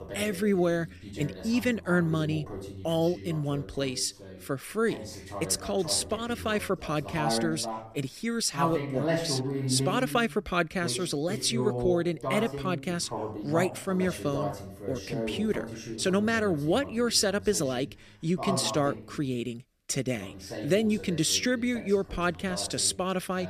everywhere and even earn money all in one place for free. It's called Spotify for Podcasters, and here's how it works. Spotify for Podcasters lets you record and edit podcasts right from your phone or computer. So no matter what your setup is like, you can start creating today. Then you can distribute your podcast to Spotify